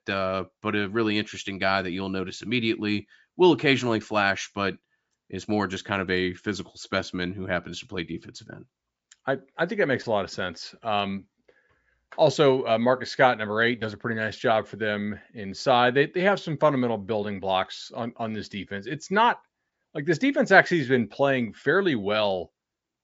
uh, but a really interesting guy that you'll notice immediately. Will occasionally flash, but is more just kind of a physical specimen who happens to play defensive end. I, I think that makes a lot of sense. Um... Also, uh, Marcus Scott, number eight, does a pretty nice job for them inside. They they have some fundamental building blocks on, on this defense. It's not like this defense actually has been playing fairly well